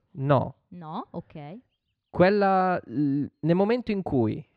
No, no, ok, quella l- nel momento in cui.